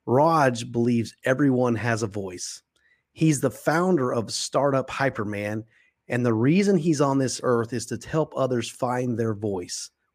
Raj believes everyone has a voice. He's the founder of startup Hyperman, and the reason he's on this earth is to help others find their voice.